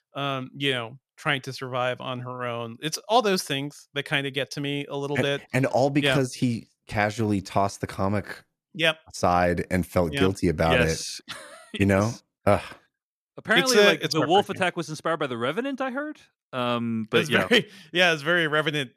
um, you know. Trying to survive on her own—it's all those things that kind of get to me a little bit—and bit. and all because yeah. he casually tossed the comic, side yep. aside and felt yep. guilty about yes. it. You know, yes. Ugh. apparently, it's a, like it's the refreshing. wolf attack was inspired by the Revenant. I heard, um, but it yeah, it's very, yeah, it very Revenant